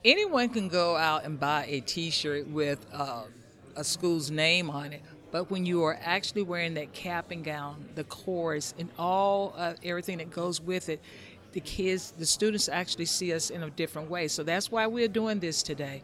anyone can go out and buy a t-shirt with uh, a school's name on it but when you are actually wearing that cap and gown the course and all uh, everything that goes with it the kids, the students actually see us in a different way. So that's why we're doing this today.